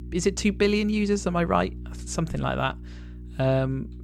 it two billion users? Am I right? Something like that. Um,